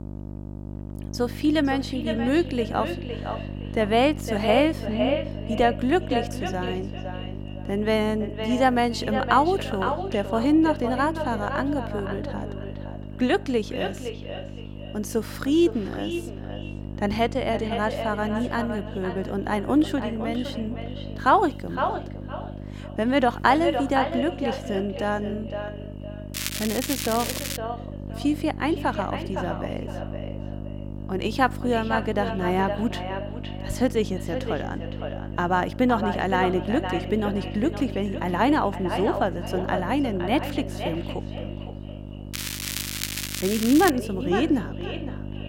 So viele Menschen wie möglich auf der Welt zu helfen wieder glücklich zu sein, denn wenn dieser Mensch im Auto, der vorhin noch den Radfahrer angepöbelt hat, glücklich ist und zufrieden ist, dann hätte er den Radfahrer nie angepöbelt und einen unschuldigen Menschen traurig gemacht. Wenn wir doch alle wieder glücklich sind, dann, dann ist es doch viel, viel einfacher auf dieser Welt. Und ich habe früher mal gedacht, na ja, gut, das hört sich jetzt ja toll an. Aber ich bin noch nicht alleine glücklich. Ich bin noch nicht glücklich, wenn ich alleine auf dem Sofa sitze und alleine einen Netflix-Film gucke. Wenn ich niemanden zum Reden habe.